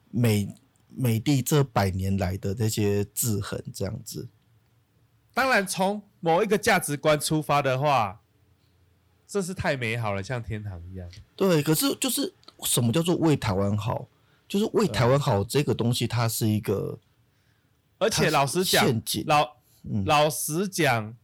美美的这百年来的那些制衡。这样子，当然从某一个价值观出发的话，这是太美好了，像天堂一样。对，可是就是什么叫做为台湾好？就是为台湾好这个东西、嗯，它是一个，而且老实讲，老、嗯、老实讲